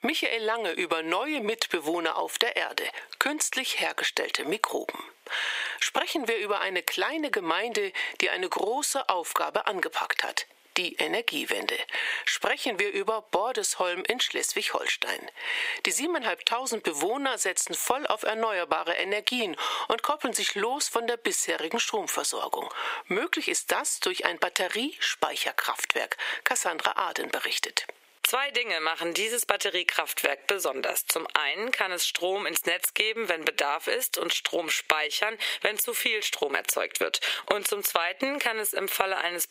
Michael Lange über neue Mitbewohner auf der Erde, künstlich hergestellte Mikroben. Sprechen wir über eine kleine Gemeinde, die eine große Aufgabe angepackt hat die Energiewende. Sprechen wir über Bordesholm in Schleswig Holstein. Die 7.500 Bewohner setzen voll auf erneuerbare Energien und koppeln sich los von der bisherigen Stromversorgung. Möglich ist das durch ein Batteriespeicherkraftwerk, Cassandra Aden berichtet. Zwei Dinge machen dieses Batteriekraftwerk besonders. Zum einen kann es Strom ins Netz geben, wenn Bedarf ist, und Strom speichern, wenn zu viel Strom erzeugt wird. Und zum zweiten kann es im Falle eines